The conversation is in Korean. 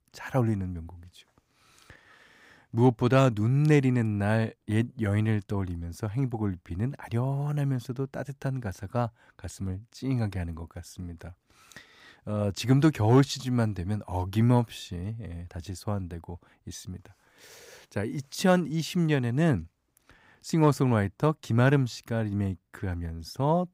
잘 어울리는 명곡이죠. 무엇보다 눈 내리는 날옛 여인을 떠올리면서 행복을 입히는 아련하면서도 따뜻한 가사가 가슴을 찡하게 하는 것 같습니다. 어, 지금도 겨울 시즌만 되면 어김없이 예, 다시 소환되고 있습니다 자, 2020년에는 싱어송라이터 김아름 씨가 리메이크하면서